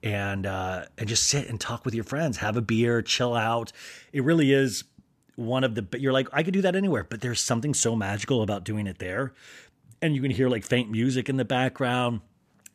and uh And just sit and talk with your friends, have a beer, chill out. It really is one of the b you're like, I could do that anywhere, but there's something so magical about doing it there, and you can hear like faint music in the background,